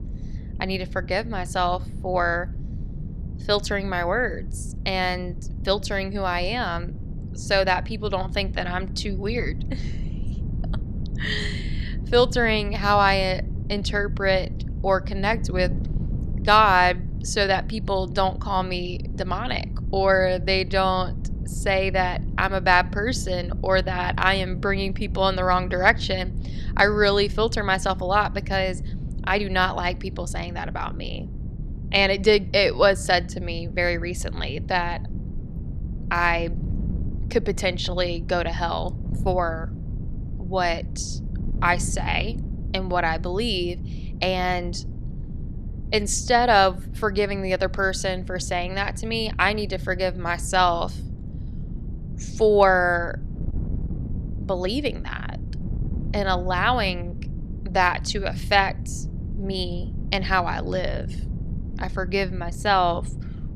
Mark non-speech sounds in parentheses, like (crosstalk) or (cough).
I need to forgive myself for filtering my words and filtering who I am so that people don't think that I'm too weird. (laughs) filtering how I interpret or connect with God so that people don't call me demonic or they don't say that I'm a bad person or that I am bringing people in the wrong direction, I really filter myself a lot because I do not like people saying that about me. And it did it was said to me very recently that I could potentially go to hell for what I say and what I believe and instead of forgiving the other person for saying that to me, I need to forgive myself for believing that and allowing that to affect me and how I live. I forgive myself